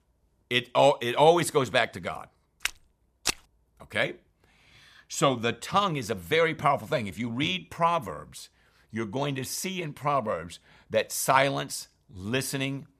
it it always goes back to God. Okay? So the tongue is a very powerful thing. If you read Proverbs, you're going to see in Proverbs that silence, listening,